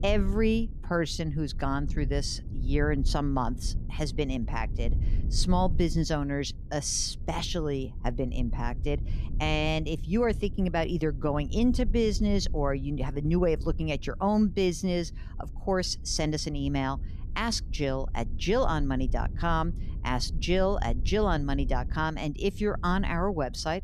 Every person who's gone through this year and some months has been impacted. Small business owners, especially, have been impacted. And if you are thinking about either going into business or you have a new way of looking at your own business, of course, send us an email. Ask Jill at JillOnMoney.com. Ask Jill at JillOnMoney.com. And if you're on our